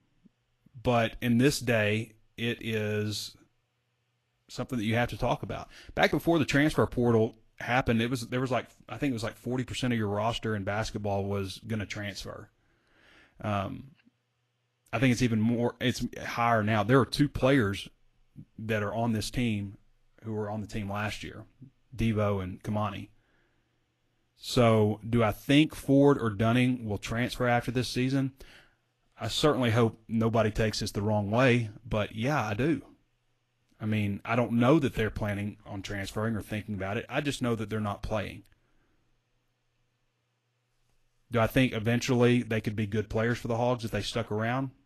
But in this day, it is something that you have to talk about. Back before the transfer portal happened, it was there was like I think it was like 40% of your roster in basketball was going to transfer. Um I think it's even more it's higher now. There are two players that are on this team who were on the team last year, Devo and Kamani. So do I think Ford or Dunning will transfer after this season? I certainly hope nobody takes this the wrong way, but yeah, I do. I mean, I don't know that they're planning on transferring or thinking about it. I just know that they're not playing. Do I think eventually they could be good players for the Hogs if they stuck around?